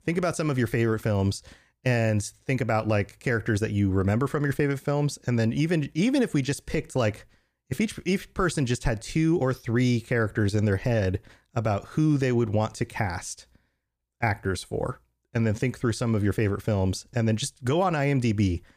Think about some of your favorite films, and think about like characters that you remember from your favorite films. And then even even if we just picked like, if each each person just had two or three characters in their head about who they would want to cast actors for. And then think through some of your favorite films. And then just go on IMDB